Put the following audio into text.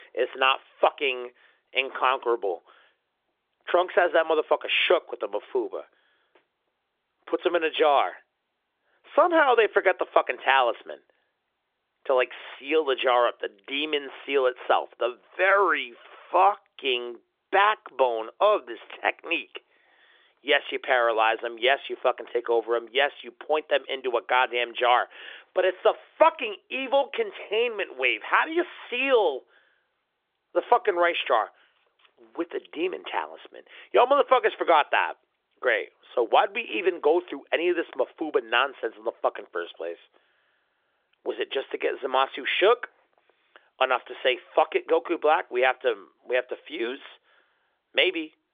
is not fucking inconquerable. Trunks has that motherfucker shook with the Mafuba, puts him in a jar. Somehow they forget the fucking talisman to like seal the jar up. The demon seal itself, the very fucking backbone of this technique. Yes, you paralyze them. Yes, you fucking take over them. Yes, you point them into a goddamn jar. But it's the fucking evil containment wave. How do you seal the fucking rice jar with a demon talisman? Y'all motherfuckers forgot that. Great. So why'd we even go through any of this Mafuba nonsense in the fucking first place? Was it just to get Zamasu shook? Enough to say, "Fuck it, Goku Black, we have to we have to fuse." Maybe,